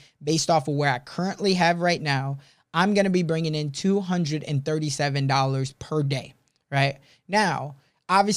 based off of where I currently have right now, I'm gonna be bringing in $237 per day, right? Now,